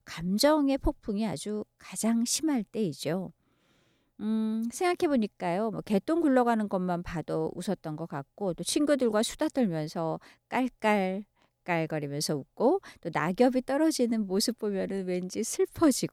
감정의 폭풍이 아주 가장 심할 때이죠. 음, 생각해보니까요, 뭐, 개똥 굴러가는 것만 봐도 웃었던 것 같고, 또 친구들과 수다 떨면서 깔깔깔거리면서 웃고, 또 낙엽이 떨어지는 모습 보면 왠지